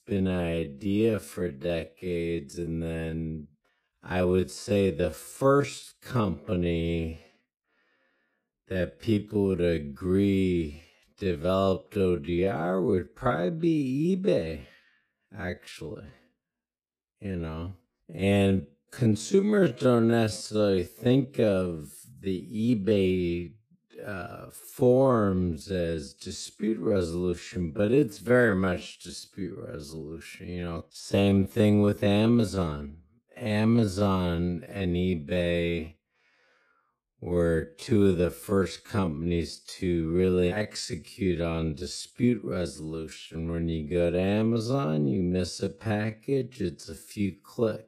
been an idea for decades, and then. I would say the first company that people would agree developed ODR would probably be eBay, actually, you know? And consumers don't necessarily think of the eBay uh, forms as dispute resolution, but it's very much dispute resolution. you know same thing with Amazon, Amazon and eBay we're two of the first companies to really execute on dispute resolution when you go to amazon you miss a package it's a few